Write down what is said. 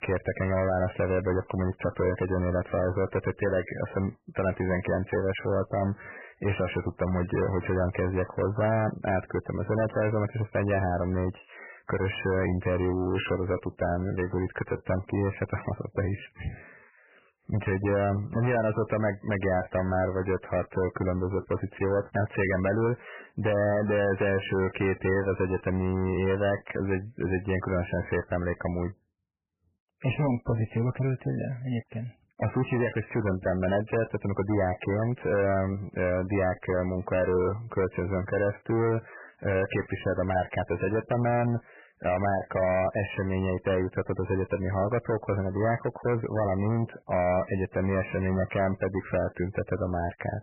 engem a válaszlevélbe, hogy akkor mondjuk csatoljak egy önéletrajzot. Tehát én tényleg azt hiszem, talán 19 éves voltam, és azt se tudtam, hogy, hogy hogyan kezdjek hozzá. Átküldtem az önéletrajzomat, és aztán egy ilyen három-négy körös interjú sorozat után végül itt kötöttem ki, és hát azóta is Úgyhogy nyilván azóta meg, megjártam már, vagy 5 különböző pozíciót a cégen belül, de, de az első két év, az egyetemi évek, ez egy, az egy ilyen különösen szép emlék amúgy. És milyen pozícióba kerültél de egyébként? Azt úgy hívják, hogy Student Brand Manager, tehát amikor diákként, diák munkaerő kölcsönzőn keresztül képviseld a márkát az egyetemen, a márka eseményeit eljuthatod az egyetemi hallgatókhoz, a diákokhoz, valamint az egyetemi eseményeken pedig feltünteted a